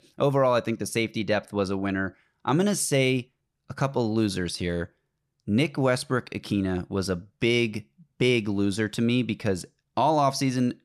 Oh, overall i think the safety depth was a winner i'm gonna say a couple losers here nick westbrook aquina was a big big loser to me because all offseason